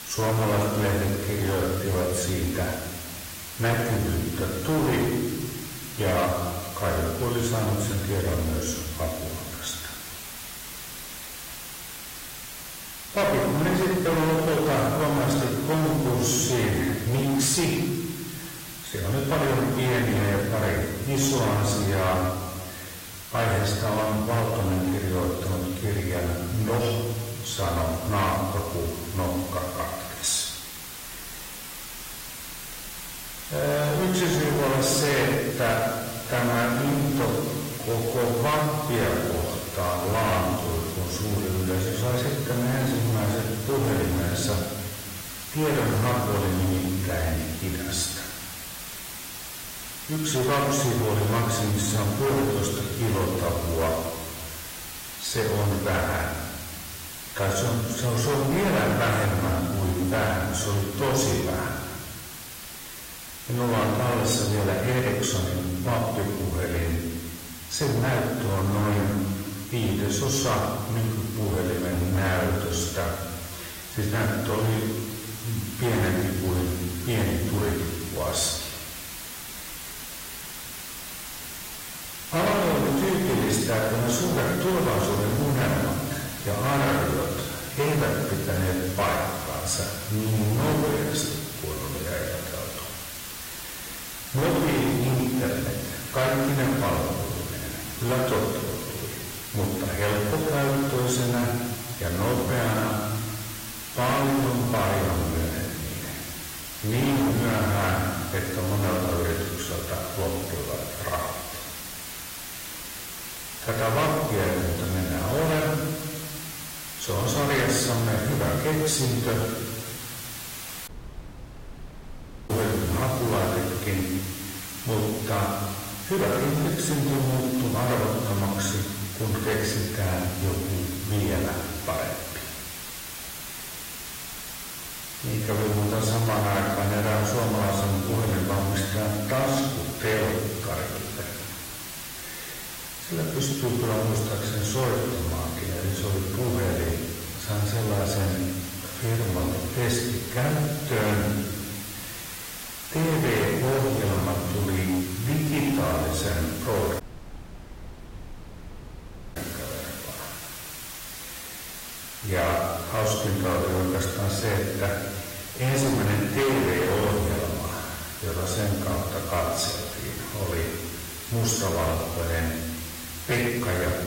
Suomalaiset lehdet kirjoittivat siitä, näkyvyyttä tuli, ja kai joku oli saanut sen tiedon myös Akuankasta. Papit meni sitten lopulta komeasti konkurssiin. Miksi? Siinä oli paljon pieniä ja pari isoa asiaa. Aiheesta on Valtonen kirjoittanut kirjan No, sano naakka, kun nokka katkesi. Yksi syy voi olla se, että tämä into koko vappia kohtaan laantui, kun suuri yleisö sai sitten ensimmäiset puhelimensa. Tiedonhaku oli nimittäin hidasta. Yksi vapsivuoli maksimissaan puolitoista kilotavua. Se on vähän tai se on, se on vielä vähemmän kuin vähän, se oli tosi vähän. Minulla on tallessa vielä Ericssonin mappipuhelin. Sen näyttö on noin viidesosa nykypuhelimen näytöstä. Siis näyttö oli pienempi kuin pieni tulitikkuaski. aski. Alalle oli tyypillistä, että nämä suuret tulevaisuuden unelmat ja arviot eivät pitäneet paikkaansa niin nopeasti kuin oli ajateltu. Mobiili-internet, kaikki ne palveluineen, kyllä toteutui, mutta helppokäyttöisenä, ja nopeana paljon paljon myöhemmin. Niin myöhään, että monelta yritykseltä loppuivat rahat. Tätä vappia ei muuten enää ole. Se on sarjassamme hyvä keksintö, puhelimen hakulaitekin, mutta hyväkin keksintö muuttuu arvottomaksi, kun keksitään joku vielä parempi. Niin kävi muuten samaan aikaan erään suomalaisen puhelinvalmistajan taskutelkkarille. Sillä pystyy kyllä muistaakseni soittamaankin, eli se oli puhelin. Sain sellaisen firmalta testi käyttöön. TV-ohjelma tuli digitaalisen broadcastin kännykkäverkon. Ja hauskinta oli oikeastaan se, että ensimmäinen TV-ohjelma, jota sen kautta katseltiin, oli mustavalkoinen Pekka ja